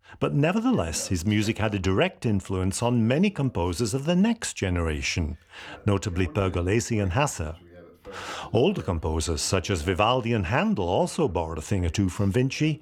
but nevertheless his music had a direct influence on many composers of the next generation, notably Pergolesi and Hasse. Older composers such as Vivaldi and Handel also borrowed a thing or two from Vinci,